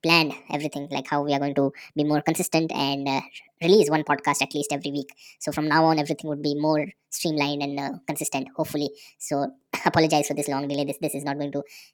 planned everything like how we are going to be more consistent and uh, release one podcast at least every week. So from now on, everything would be more streamlined and uh, consistent, hopefully. So apologize for this long delay this this is not going to